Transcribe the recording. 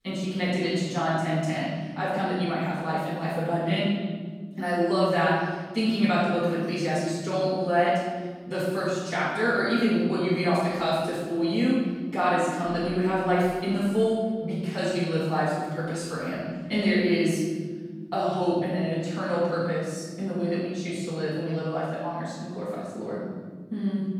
and she connected it to john 10:10 10, 10. i've come that you might have life and life abundant and i love that thinking about the book of ecclesiastes don't let the first chapter, or even what you read off the cuff, to fool you, God has come that we would have life in the full because we live lives with purpose for Him. And there is a hope and an eternal purpose in the way that we choose to live when we live a life that honors and glorifies the Lord. Hmm.